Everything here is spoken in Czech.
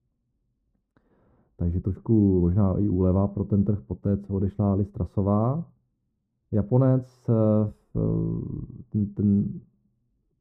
Takže trošku možná i úleva pro ten trh po té, co odešla Listrasová. Japonec ten, ten,